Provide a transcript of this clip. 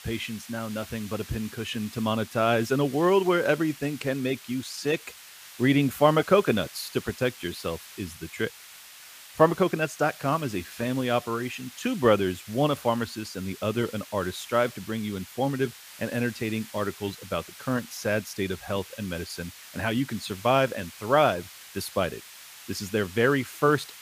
Patients now nothing but a pincushion to monetize in a world where everything can make you sick. Reading Pharmacoconuts to protect yourself is the trick. Pharmacoconuts.com is a family operation. Two brothers, one a pharmacist and the other an artist, strive to bring you informative and entertaining articles about the current sad state of health and medicine and how you can survive and thrive despite it. This is their very first